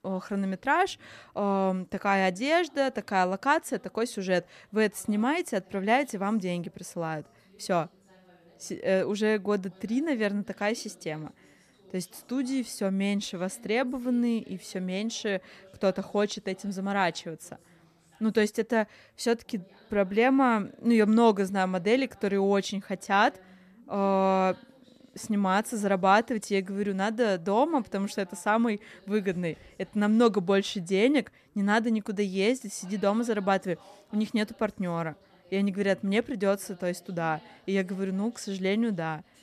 хронометраж такая одежда, такая локация, такой сюжет. Вы это снимаете, отправляете, вам деньги присылают. все уже года три, наверное, такая система То есть студии все меньше востребованы И все меньше кто-то хочет этим заморачиваться Ну, то есть это все-таки проблема Ну, я много знаю моделей, которые очень хотят э, сниматься, зарабатывать Я говорю, надо дома, потому что это самый выгодный Это намного больше денег Не надо никуда ездить, сиди дома, зарабатывай У них нет партнера и они говорят, мне придется, то есть туда. И я говорю, ну, к сожалению, да.